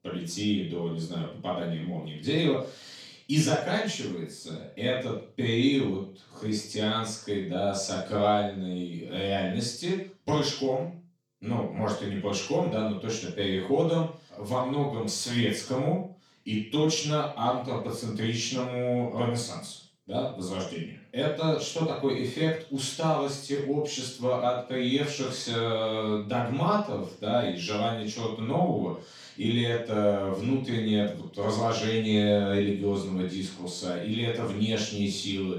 полетии до, не знаю, попадания молнии в дерево. И заканчивается этот период христианской, да, сакральной реальности прыжком, ну, может, и не прыжком, да, но точно переходом во многом светскому и точно антропоцентричному ренессансу возрождению. Это что такое эффект усталости общества от приевшихся догматов да, и желания чего-то нового? Или это внутреннее вот, разложение религиозного дискурса? Или это внешние силы?